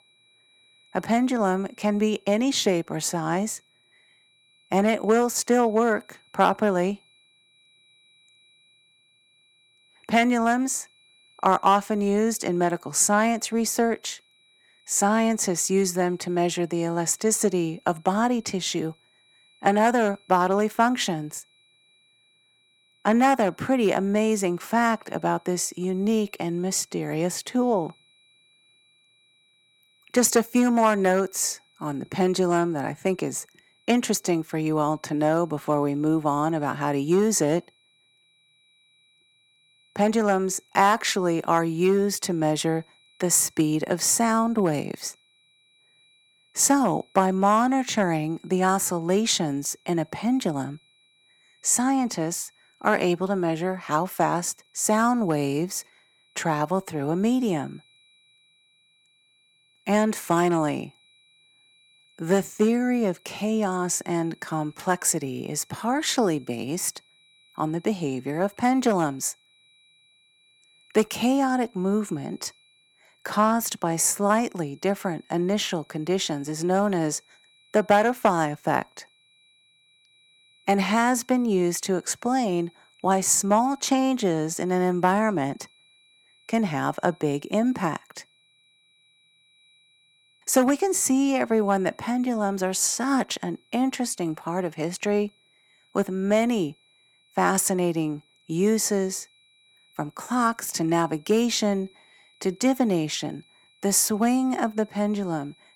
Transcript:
A pendulum can be any shape or size, and it will still work properly. Pendulums are often used in medical science research. Scientists use them to measure the elasticity of body tissue and other bodily functions. Another pretty amazing fact about this unique and mysterious tool. Just a few more notes on the pendulum that I think is interesting for you all to know before we move on about how to use it. Pendulums actually are used to measure the speed of sound waves. So, by monitoring the oscillations in a pendulum, scientists are able to measure how fast sound waves travel through a medium. And finally, the theory of chaos and complexity is partially based on the behavior of pendulums. The chaotic movement caused by slightly different initial conditions is known as the butterfly effect and has been used to explain why small changes in an environment can have a big impact. So, we can see everyone that pendulums are such an interesting part of history with many fascinating uses, from clocks to navigation to divination. The swing of the pendulum